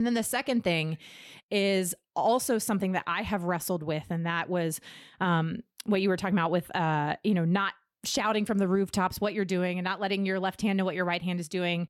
then the second thing is also something that I have wrestled with, and that was um, what you were talking about with uh, you know not shouting from the rooftops what you're doing and not letting your left hand know what your right hand is doing,